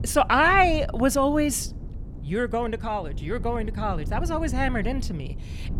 So I was always you're going to college, you're going to college. That was always hammered into me.